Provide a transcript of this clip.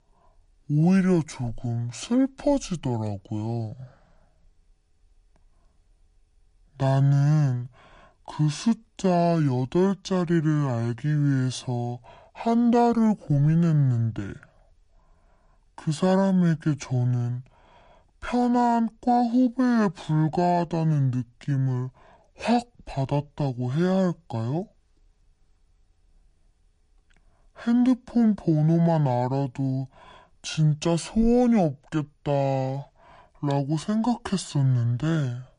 오히려 조금 슬퍼지더라고요. 나는 그 숫자 여덟 자리를 알기 위해서 한 달을 고민했는데 그 사람에게 저는 편한과 후배에 불과하다는 느낌을 확 받았다고 해야 할까요? 핸드폰 번호만 알아도 진짜 소원이 없겠다. 라고 생각했었는데